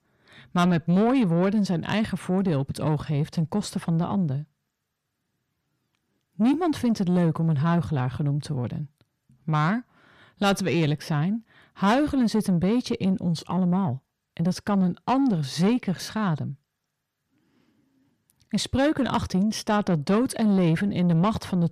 maar met mooie woorden zijn eigen voordeel op het oog heeft ten koste van de ander. Niemand vindt het leuk om een huigelaar genoemd te worden, maar laten we eerlijk zijn. Huigelen zit een beetje in ons allemaal en dat kan een ander zeker schaden. In Spreuken 18 staat dat dood en leven in de macht van de